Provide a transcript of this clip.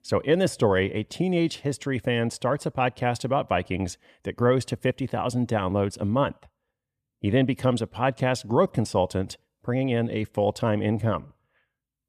So in this story, a teenage history fan starts a podcast about Vikings that grows to 50,000 downloads a month. He then becomes a podcast growth consultant, bringing in a full time income.